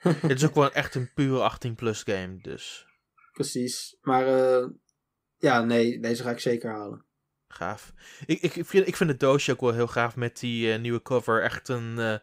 Het is ook wel echt een puur 18-plus game, dus. Precies, maar uh, ja, nee, deze ga ik zeker halen. Gaaf. Ik, ik, ik, vind, ik vind het doosje ook wel heel gaaf met die uh, nieuwe cover. Echt, een,